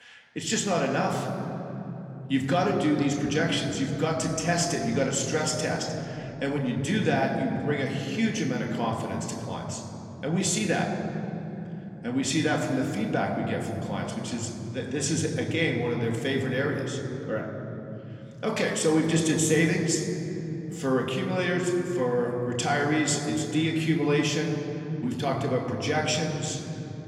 it's just not enough you've got to do these projections you've got to test it you've got to stress test and when you do that you bring a huge amount of confidence to clients and we see that and we see that from the feedback we get from clients which is th- this is again one of their favorite areas correct okay so we've just did savings for accumulators, for retirees, it's deaccumulation. We've talked about projections.